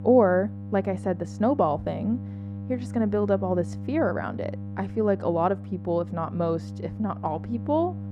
Or, like I said, the snowball thing, you're just going to build up all this fear around it. I feel like a lot of people, if not most, if not all people,